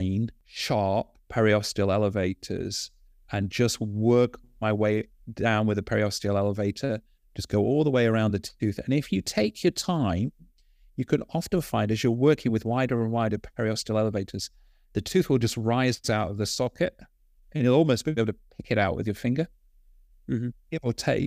sharp periosteal elevators and just work my way down with a periosteal elevator just go all the way around the tooth and if you take your time you can often find as you're working with wider and wider periosteal elevators the tooth will just rise out of the socket and you'll almost be able to pick it out with your finger mm-hmm. it will